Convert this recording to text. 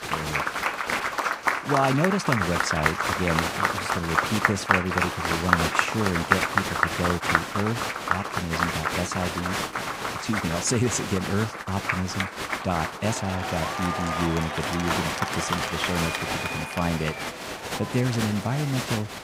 Earth. Well, I noticed on the website, again, I we just want to repeat this for everybody because we want to make sure and get people to go to earthoptimism.sid. Excuse me, I'll say this again earthoptimism.si.edu. And again, we were going to put this into the show notes where people can find it. But there's an environmental